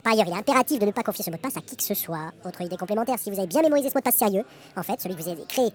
Par ailleurs, il est impératif de ne pas confier ce mot de passe à qui que ce soit. Autre idée complémentaire, si vous avez bien mémorisé ce mot de passe sérieux, en fait, celui que vous avez créé